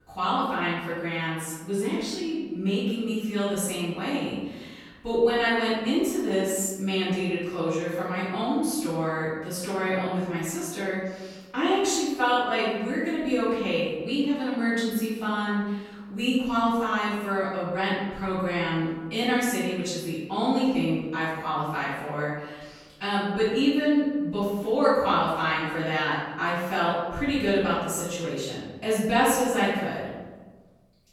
qualifying for grants was actually making me feel the same way but when i went into this mandated closure from my own store the store i own with my sister i actually felt like we're going to be okay we have an emergency fund we qualified for a rent program in our city which is the only thing i've qualified for um, but even before qualifying for that i felt pretty good about the situation as best as i could